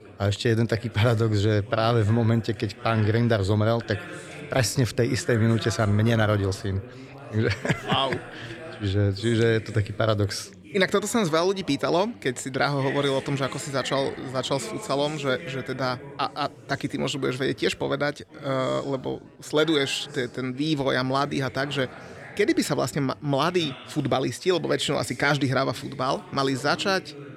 A ešte jeden taký paradox, že práve v momente, keď pán Grindar zomrel, tak Presne v tej istej minúte sa mne narodil syn. Takže... Wow. čiže, čiže je to taký paradox. Inak toto som z veľa ľudí pýtalo, keď si draho hovoril o tom, že ako si začal, začal s futsalom, že, že teda, a, a taký ty možno budeš vedieť tiež povedať, uh, lebo sleduješ te, ten vývoj a mladých a tak, že kedy by sa vlastne mladí futbalisti, lebo väčšinou asi každý hráva futbal, mali začať